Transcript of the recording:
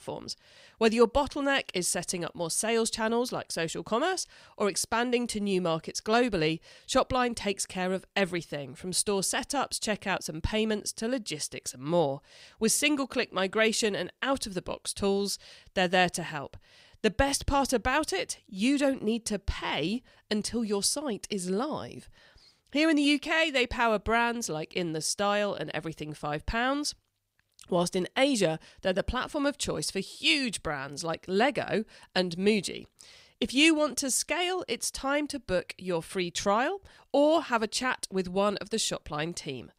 Whether your bottleneck is setting up more sales channels like social commerce or expanding to new markets globally, Shopline takes care of everything from store setups, checkouts, and payments to logistics and more. With single click migration and out of the box tools, they're there to help. The best part about it, you don't need to pay until your site is live. Here in the UK, they power brands like In the Style and Everything £5. Whilst in Asia, they're the platform of choice for huge brands like Lego and Muji. If you want to scale, it's time to book your free trial or have a chat with one of the Shopline team.